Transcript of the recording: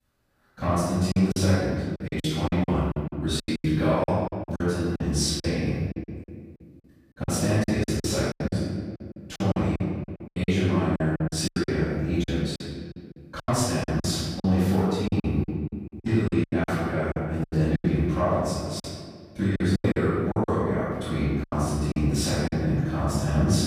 Constantine II, aged 21, received Gaul, Britain, and Spain. Constantius II, 20, Asia Minor, Syria, and Egypt. Constans, only 14, Italy, Africa, and the Danubian provinces. Three years later, war broke out between Constantine II and Constans,